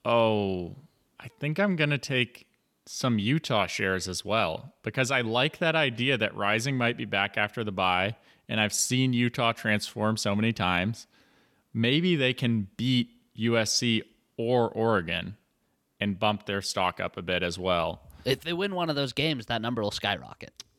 oh, I think I'm going to take some Utah shares as well, because I like that idea that Rising might be back after the buy. And I've seen Utah transform so many times. Maybe they can beat. USC or Oregon and bump their stock up a bit as well. If they win one of those games, that number will skyrocket.